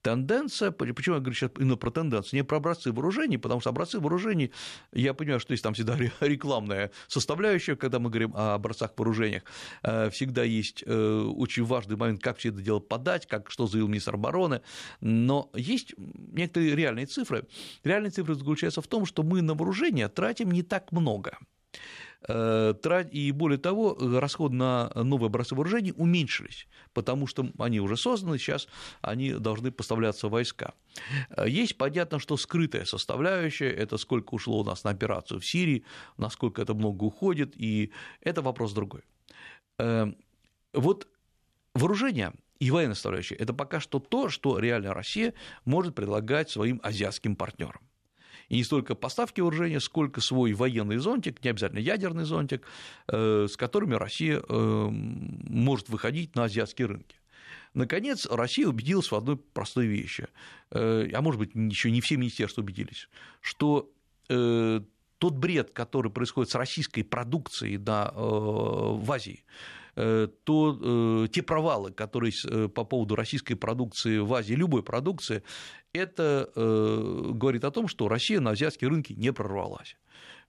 Тенденция, почему я говорю сейчас именно про тенденцию, не про образцы вооружений, потому что образцы вооружений, я понимаю, что есть там всегда рекламная составляющая, когда мы говорим о образцах вооружениях, всегда есть очень важный момент, как все это дело подать, как, что заявил министр обороны, но есть некоторые реальные цифры. Реальные цифры заключаются в том, что мы на вооружение тратим не так много. И более того, расходы на новые образцы вооружений уменьшились, потому что они уже созданы, сейчас они должны поставляться в войска. Есть понятно, что скрытая составляющая это сколько ушло у нас на операцию в Сирии, насколько это много уходит, и это вопрос другой. Вот вооружение и военно это пока что то, что реально Россия может предлагать своим азиатским партнерам. И не столько поставки вооружения, сколько свой военный зонтик, не обязательно ядерный зонтик, с которыми Россия может выходить на азиатские рынки. Наконец, Россия убедилась в одной простой вещи, а может быть, еще не все министерства убедились, что тот бред, который происходит с российской продукцией в Азии, то те провалы, которые по поводу российской продукции в Азии, любой продукции, это говорит о том, что Россия на азиатские рынки не прорвалась.